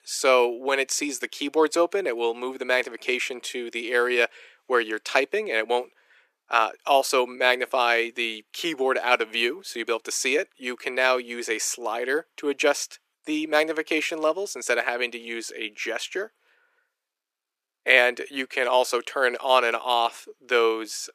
So, when it sees the keyboards open, it will move the magnification to the area where you're typing and it won't uh, also magnify the keyboard out of view. So, you'll be able to see it. You can now use a slider to adjust the magnification levels instead of having to use a gesture. And you can also turn on and off those